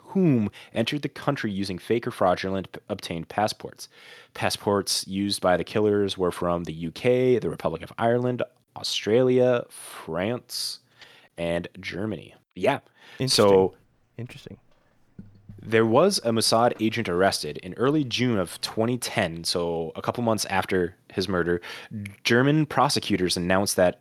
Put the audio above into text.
whom entered the country using fake or fraudulent p- obtained passports. Passports used by the killers were from the UK, the Republic of Ireland, Australia, France, and Germany. Yeah. Interesting. So interesting. There was a Mossad agent arrested in early June of 2010, so a couple months after his murder. German prosecutors announced that